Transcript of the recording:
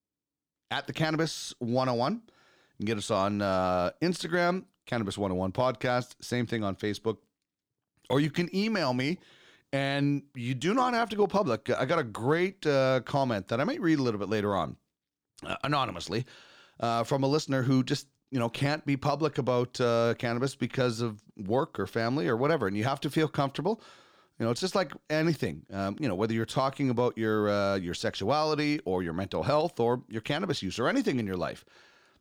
at the cannabis 101 you can get us on uh instagram cannabis 101 podcast same thing on facebook or you can email me and you do not have to go public i got a great uh, comment that i might read a little bit later on uh, anonymously uh, from a listener who just you know can't be public about uh, cannabis because of work or family or whatever and you have to feel comfortable you know it's just like anything um, you know whether you're talking about your uh, your sexuality or your mental health or your cannabis use or anything in your life